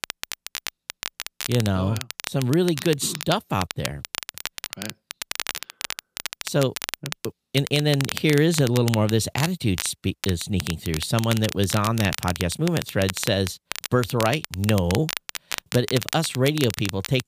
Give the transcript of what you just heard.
You know, oh, wow. some really good stuff out there. Right. So and and then here is a little more of this attitude spe- sneaking through. someone that was on that podcast movement thread says, birthright, no. but if us radio people